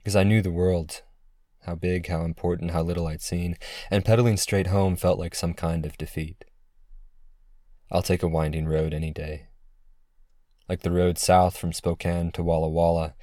I knew the world, how big, how important, how little I'd seen, and pedaling straight home felt like some kind of defeat. I'll take a winding road any day. Like the road south from Spokane to Walla Walla